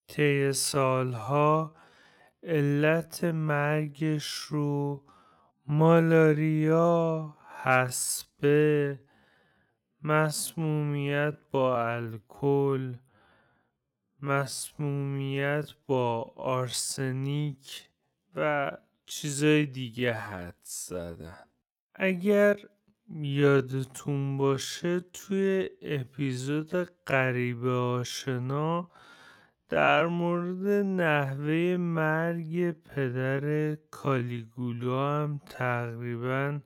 طی سالها علت مرگش رو مالاریا، حسبه، مسمومیت با الکل، مسمومیت با آرسنیک و چیزای دیگه حد زدن. اگر یادتون باشه توی اپیزود قریب آشنا در مورد نحوه مرگ پدر کالیگولو هم تقریبا